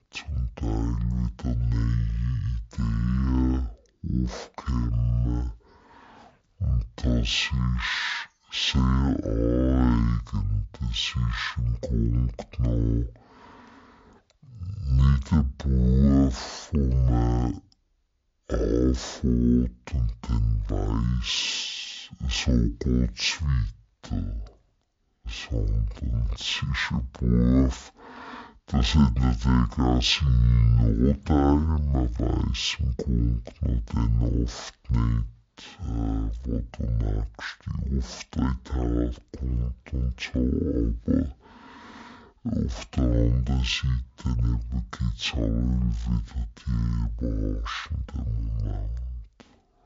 zum Teil wieder neue Ideen aufkommen und das ist sehr anregend. Es ist im Grunde noch nicht der Beruf, wo man anfährt und dann weiss, so geht es weiter, sondern es ist ein Beruf, das hat natürlich auch seine Nachteile, man weiss im Grunde genommen dann oft nicht, wo der nächste Auftritt herkommt und so, aber auf der anderen Seite gibt es alle wieder die überraschenden Momente.